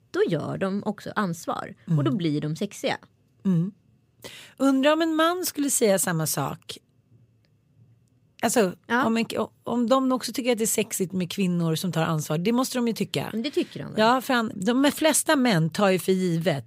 Då gör de också ansvar. Mm. Och då blir de sexiga. Mm. Undrar om en man skulle säga samma sak. Alltså, ja. om, en, om de också tycker att det är sexigt med kvinnor som tar ansvar. Det måste de ju tycka. Men det tycker de. Ja, för han, de flesta män tar ju för givet